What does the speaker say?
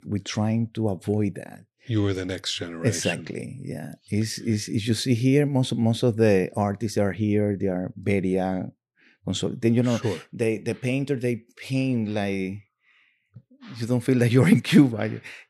we're trying to avoid that you were the next generation exactly yeah is you see here most most of the artists are here they are Beria. So then, you know, sure. they, the painter, they paint like, you don't feel like you're in Cuba,